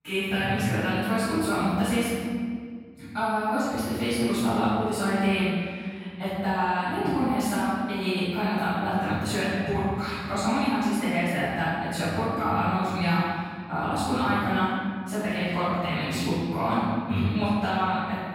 tai mikä tätä nyt voisi kutsua. Mutta siis uh, voice.fi-sivustolla uutisoitiin, että lentokoneessa ei kannata välttämättä syödä purkkaa. Koska monihan siis tekee sitä, että et syö purkkaa nousun ja laskun aikana sen takia, että korvat ei menisi lukkoon. Mm. Mutta et, ä,